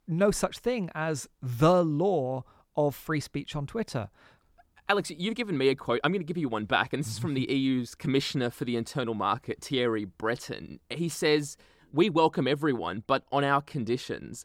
no such thing as the law of free speech on Twitter. Alex, you've given me a quote. I'm gonna give you one back, and this mm-hmm. is from the EU's Commissioner for the Internal Market, Thierry Breton. He says we welcome everyone, but on our conditions.